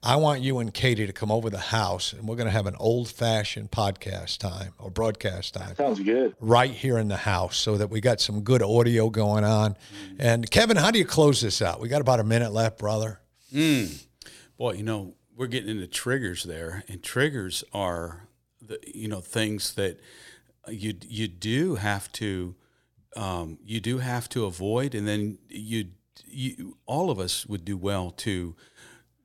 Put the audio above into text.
i want you and katie to come over the house and we're going to have an old-fashioned podcast time or broadcast time sounds good right here in the house so that we got some good audio going on mm-hmm. and kevin how do you close this out we got about a minute left brother mm. boy you know we're getting into triggers there and triggers are the you know things that you you do have to um, you do have to avoid, and then you, you. All of us would do well to